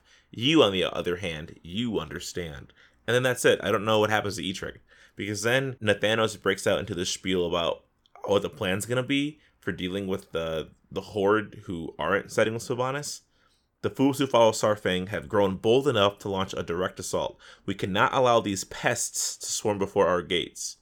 You, on the other hand, you understand. And then that's it. I don't know what happens to e Because then Nathanos breaks out into this spiel about what the plan's going to be for dealing with the, the horde who aren't setting with Sylvanas. The fools who follow Sarfang have grown bold enough to launch a direct assault. We cannot allow these pests to swarm before our gates.